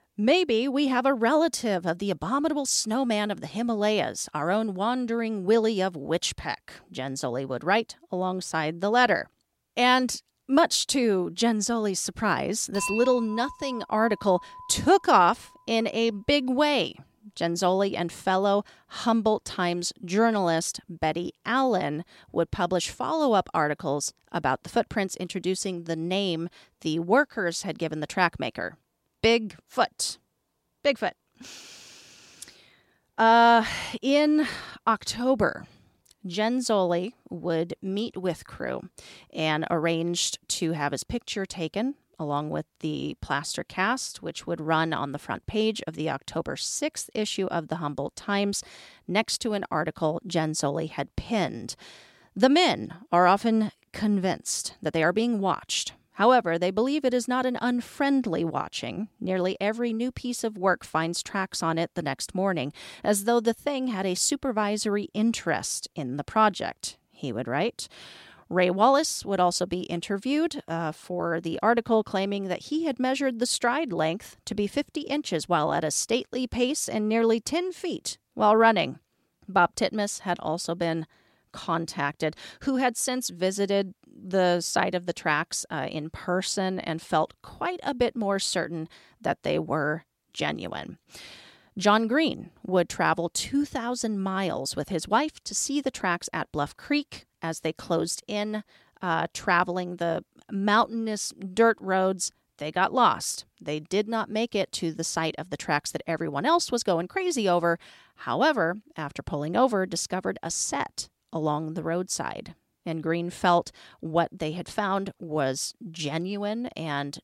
Maybe we have a relative of the abominable snowman of the Himalayas, our own wandering willy of Witchpeck, Genzoli would write alongside the letter. And much to Genzoli's surprise, this little nothing article took off in a big way. Genzoli and fellow Humboldt Times journalist Betty Allen would publish follow up articles about the footprints, introducing the name the workers had given the trackmaker Bigfoot. Bigfoot. Uh, in October, Jen Zoli would meet with crew and arranged to have his picture taken along with the plaster cast, which would run on the front page of the October 6th issue of the Humboldt Times next to an article Jen Zoli had pinned. The men are often convinced that they are being watched. However, they believe it is not an unfriendly watching. Nearly every new piece of work finds tracks on it the next morning, as though the thing had a supervisory interest in the project, he would write. Ray Wallace would also be interviewed uh, for the article claiming that he had measured the stride length to be 50 inches while at a stately pace and nearly 10 feet while running. Bob Titmus had also been contacted who had since visited the site of the tracks uh, in person and felt quite a bit more certain that they were genuine john green would travel 2000 miles with his wife to see the tracks at bluff creek as they closed in uh, traveling the mountainous dirt roads they got lost they did not make it to the site of the tracks that everyone else was going crazy over however after pulling over discovered a set Along the roadside. And Green felt what they had found was genuine and